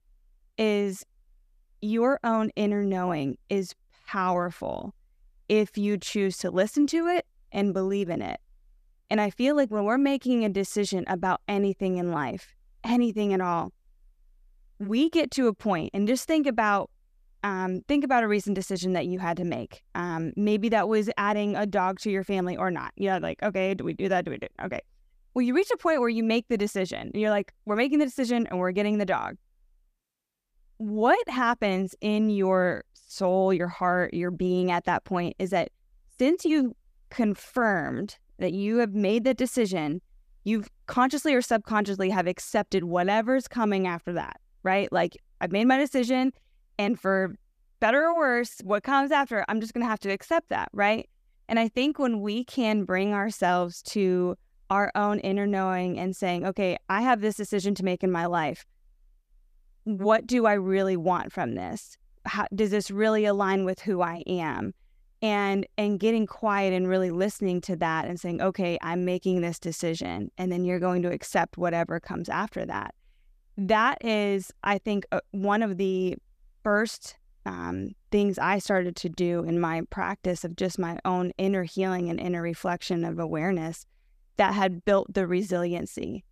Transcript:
is your own inner knowing is powerful if you choose to listen to it and believe in it and i feel like when we're making a decision about anything in life anything at all we get to a point and just think about um, think about a recent decision that you had to make um, maybe that was adding a dog to your family or not you know, like okay do we do that do we do it okay well you reach a point where you make the decision and you're like we're making the decision and we're getting the dog what happens in your soul your heart your being at that point is that since you confirmed that you have made the decision, you've consciously or subconsciously have accepted whatever's coming after that, right? Like, I've made my decision, and for better or worse, what comes after, I'm just gonna have to accept that, right? And I think when we can bring ourselves to our own inner knowing and saying, okay, I have this decision to make in my life. What do I really want from this? How, does this really align with who I am? And, and getting quiet and really listening to that and saying okay i'm making this decision and then you're going to accept whatever comes after that that is i think one of the first um, things i started to do in my practice of just my own inner healing and inner reflection of awareness that had built the resiliency